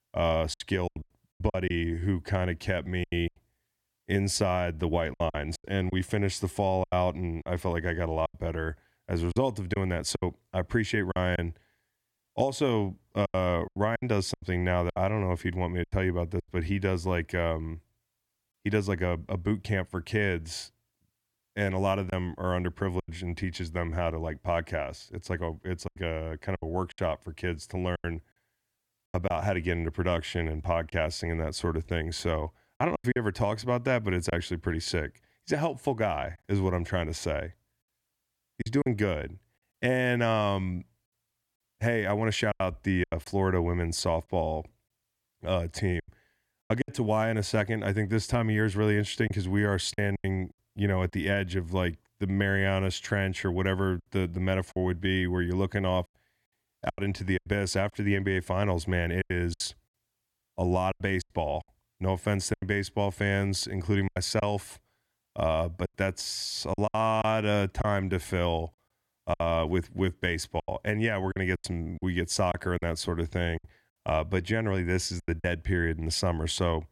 uh, skilled buddy who kind of kept me inside the white lines and we finished the fallout and i felt like i got a lot better as a result of doing that so i appreciate ryan also uh, ryan does something now that i don't know if he'd want me to tell you about this but he does like um, he does like a, a boot camp for kids and a lot of them are underprivileged and teaches them how to like podcast it's like a it's like a kind of a workshop for kids to learn about how to get into production and podcasting and that sort of thing so i don't know if he ever talks about that but it's actually pretty sick he's a helpful guy is what i'm trying to say he's doing good and um, hey i want to shout out the uh, florida women's softball uh, team i'll get to why in a second i think this time of year is really interesting because we are standing you know at the edge of like the marianas trench or whatever the, the metaphor would be where you're looking off out into the abyss after the nba finals man it is a lot of baseball no offense to any baseball fans, including myself, uh, but that's a lot of time to fill uh, with with baseball. And yeah, we're going to get some. We get soccer and that sort of thing. Uh, but generally, this is the dead period in the summer. So